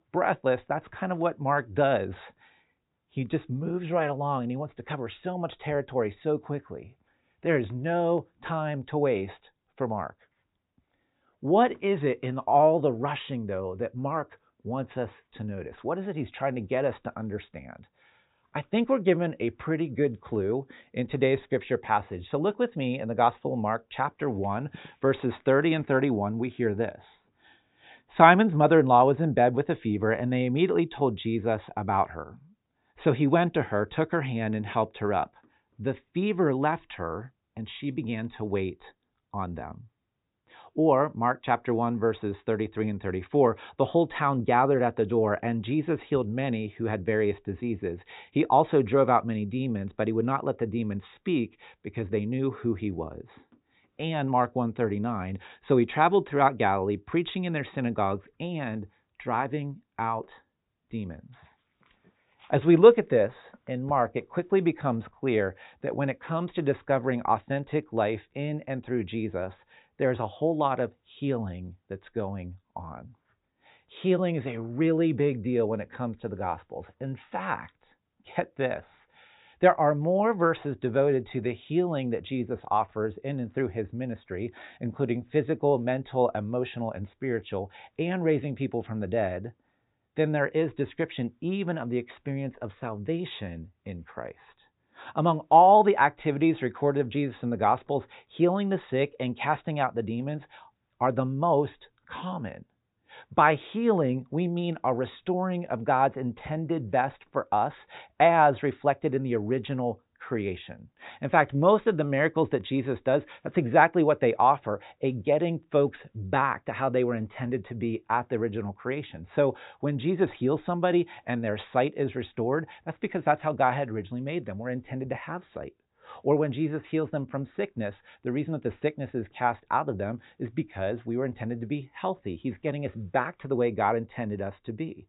breathless, that's kind of what Mark does. He just moves right along and he wants to cover so much territory so quickly. There is no time to waste for Mark. What is it in all the rushing, though, that Mark Wants us to notice? What is it he's trying to get us to understand? I think we're given a pretty good clue in today's scripture passage. So look with me in the Gospel of Mark, chapter 1, verses 30 and 31. We hear this Simon's mother in law was in bed with a fever, and they immediately told Jesus about her. So he went to her, took her hand, and helped her up. The fever left her, and she began to wait on them or mark chapter 1 verses 33 and 34 the whole town gathered at the door and jesus healed many who had various diseases he also drove out many demons but he would not let the demons speak because they knew who he was and mark 139 so he traveled throughout galilee preaching in their synagogues and driving out demons as we look at this in Mark, it quickly becomes clear that when it comes to discovering authentic life in and through Jesus, there's a whole lot of healing that's going on. Healing is a really big deal when it comes to the Gospels. In fact, get this there are more verses devoted to the healing that Jesus offers in and through his ministry, including physical, mental, emotional, and spiritual, and raising people from the dead then there is description even of the experience of salvation in Christ among all the activities recorded of Jesus in the gospels healing the sick and casting out the demons are the most common by healing we mean a restoring of god's intended best for us as reflected in the original Creation. In fact, most of the miracles that Jesus does, that's exactly what they offer a getting folks back to how they were intended to be at the original creation. So when Jesus heals somebody and their sight is restored, that's because that's how God had originally made them, we're intended to have sight. Or when Jesus heals them from sickness, the reason that the sickness is cast out of them is because we were intended to be healthy. He's getting us back to the way God intended us to be.